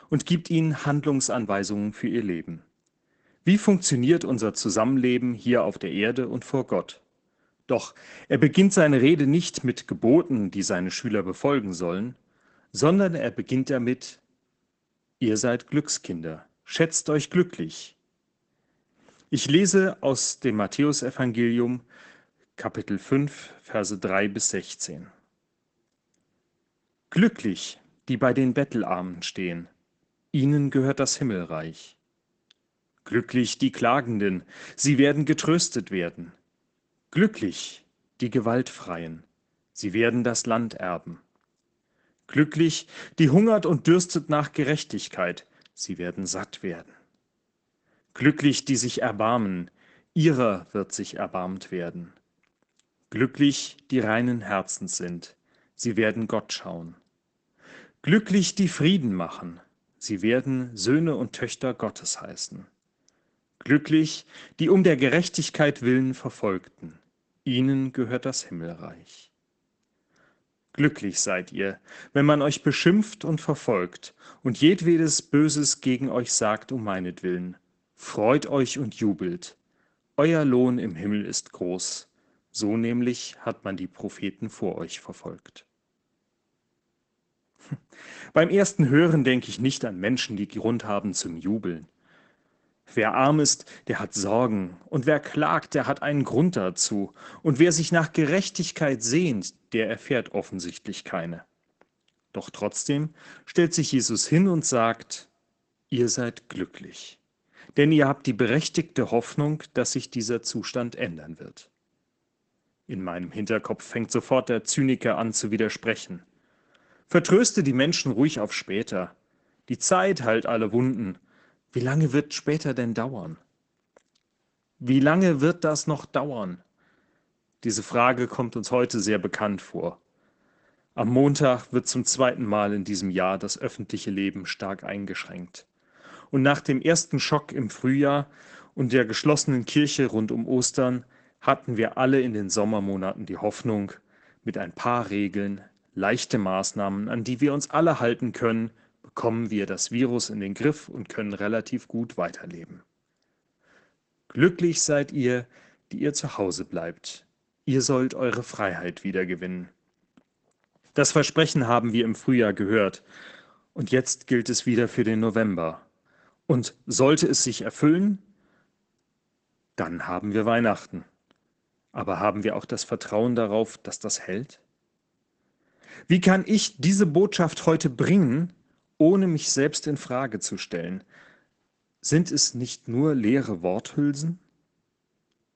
und gibt ihnen Handlungsanweisungen für ihr Leben. Wie funktioniert unser Zusammenleben hier auf der Erde und vor Gott? Doch er beginnt seine Rede nicht mit Geboten, die seine Schüler befolgen sollen, sondern er beginnt damit: Ihr seid Glückskinder, schätzt euch glücklich. Ich lese aus dem Matthäusevangelium, Kapitel 5, Verse 3 bis 16: Glücklich, die bei den Bettelarmen stehen, ihnen gehört das Himmelreich. Glücklich die Klagenden, sie werden getröstet werden. Glücklich die Gewaltfreien, sie werden das Land erben. Glücklich die Hungert und Dürstet nach Gerechtigkeit, sie werden satt werden. Glücklich die sich erbarmen, ihrer wird sich erbarmt werden. Glücklich die reinen Herzens sind, sie werden Gott schauen. Glücklich die Frieden machen, sie werden Söhne und Töchter Gottes heißen. Glücklich, die um der Gerechtigkeit willen verfolgten, ihnen gehört das Himmelreich. Glücklich seid ihr, wenn man euch beschimpft und verfolgt und jedwedes Böses gegen euch sagt um meinetwillen. Freut euch und jubelt, euer Lohn im Himmel ist groß, so nämlich hat man die Propheten vor euch verfolgt. Beim ersten Hören denke ich nicht an Menschen, die Grund haben zum Jubeln. Wer arm ist, der hat Sorgen, und wer klagt, der hat einen Grund dazu, und wer sich nach Gerechtigkeit sehnt, der erfährt offensichtlich keine. Doch trotzdem stellt sich Jesus hin und sagt, Ihr seid glücklich, denn ihr habt die berechtigte Hoffnung, dass sich dieser Zustand ändern wird. In meinem Hinterkopf fängt sofort der Zyniker an zu widersprechen. Vertröste die Menschen ruhig auf später. Die Zeit heilt alle Wunden. Wie lange wird später denn dauern? Wie lange wird das noch dauern? Diese Frage kommt uns heute sehr bekannt vor. Am Montag wird zum zweiten Mal in diesem Jahr das öffentliche Leben stark eingeschränkt. Und nach dem ersten Schock im Frühjahr und der geschlossenen Kirche rund um Ostern hatten wir alle in den Sommermonaten die Hoffnung, mit ein paar Regeln, leichte Maßnahmen, an die wir uns alle halten können, bekommen wir das Virus in den Griff und können relativ gut weiterleben. Glücklich seid ihr, die ihr zu Hause bleibt. Ihr sollt eure Freiheit wiedergewinnen. Das Versprechen haben wir im Frühjahr gehört, und jetzt gilt es wieder für den November. Und sollte es sich erfüllen? Dann haben wir Weihnachten. Aber haben wir auch das Vertrauen darauf, dass das hält? Wie kann ich diese Botschaft heute bringen, ohne mich selbst in Frage zu stellen. Sind es nicht nur leere Worthülsen?